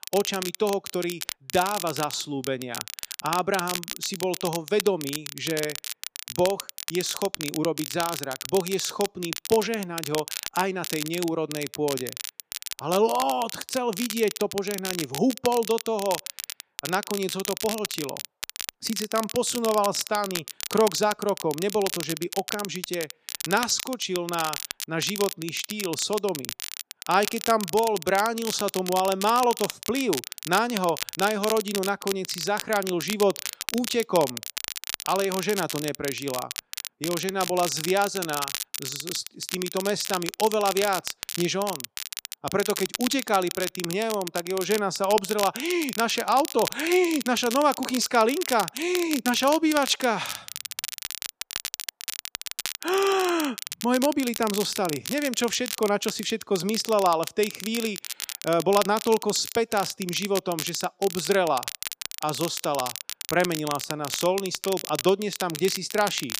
Očami toho, ktorý dáva zaslúbenia. A Abraham si bol toho vedomý, že Boh je schopný urobiť zázrak. Boh je schopný požehnať ho aj na tej neúrodnej pôde. Ale Lot chcel vidieť to požehnanie, vhúpol do toho, a nakoniec ho to pohltilo. Sice tam posunoval stany krok za krokom, nebolo to, že by okamžite naskočil na, na životný štýl Sodomy. A aj keď tam bol, bránil sa tomu, ale málo to vplyv na neho, na jeho rodinu, nakoniec si zachránil život útekom. Ale jeho žena to neprežila. Jeho žena bola zviazená s, s týmito mestami oveľa viac, než on. A preto keď utekali pred tým hnevom, tak jeho žena sa obzrela, naše auto, naša nová kuchynská linka, naša obývačka. Moje mobily tam zostali. Neviem, čo všetko, na čo si všetko zmyslela, ale v tej chvíli bola natoľko spätá s tým životom, že sa obzrela a zostala. Premenila sa na solný stĺp a dodnes tam, kde si straší.